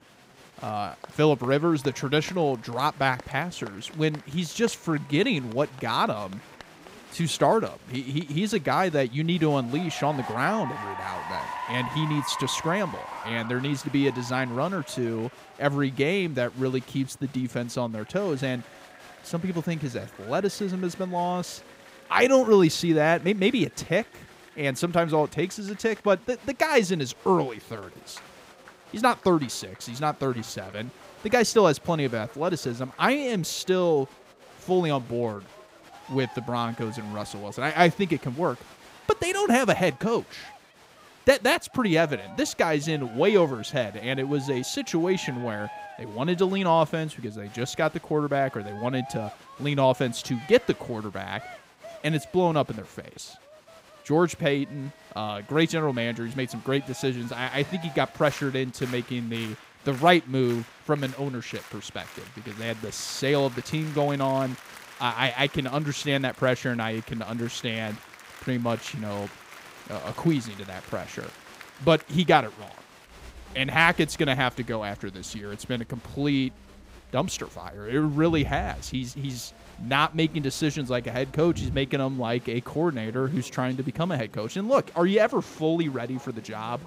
uh Phillip Rivers, the traditional drop back passers, when he's just forgetting what got him to start him. He, he he's a guy that you need to unleash on the ground every now and then. And he needs to scramble. And there needs to be a design run or two every game that really keeps the defense on their toes. And some people think his athleticism has been lost. I don't really see that. Maybe a tick, and sometimes all it takes is a tick, but the, the guy's in his early 30s. He's not 36, he's not 37. The guy still has plenty of athleticism. I am still fully on board with the Broncos and Russell Wilson. I, I think it can work, but they don't have a head coach. That, that's pretty evident. This guy's in way over his head. And it was a situation where they wanted to lean offense because they just got the quarterback, or they wanted to lean offense to get the quarterback, and it's blown up in their face. George Payton, uh, great general manager. He's made some great decisions. I, I think he got pressured into making the the right move from an ownership perspective because they had the sale of the team going on. I, I can understand that pressure, and I can understand pretty much, you know. A queezing to that pressure, but he got it wrong. And Hackett's going to have to go after this year. It's been a complete dumpster fire. It really has. He's he's not making decisions like a head coach. He's making them like a coordinator who's trying to become a head coach. And look, are you ever fully ready for the job?